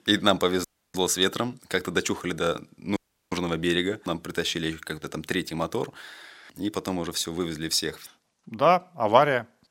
и нам повезло с ветром. Как-то дочухали до нужного берега. Нам притащили как-то там третий мотор. И потом уже все вывезли всех. Да, авария.